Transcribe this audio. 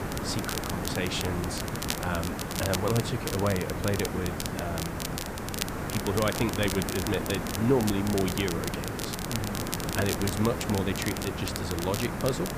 secret conversations um and when i took it away i played it with um people who I think they would admit they're normally more Euro gamers mm-hmm. and it was much more they treated it just as a logic puzzle